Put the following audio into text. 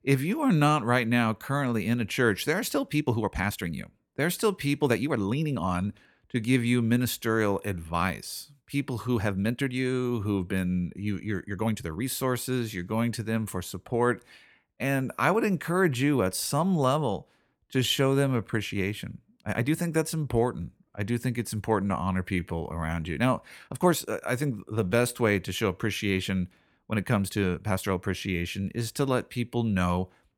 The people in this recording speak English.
if you are not right now currently in a church there are still people who are pastoring you there are still people that you are leaning on to give you ministerial advice people who have mentored you who have been you you're, you're going to their resources you're going to them for support and i would encourage you at some level to show them appreciation I do think that's important. I do think it's important to honor people around you. Now, of course, I think the best way to show appreciation when it comes to pastoral appreciation is to let people know